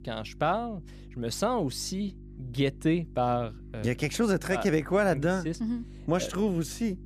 quand je parle, je me sens aussi guetté par. Euh, Il y a quelque chose de très par québécois par là-dedans. Mm-hmm. Moi, je trouve euh, aussi.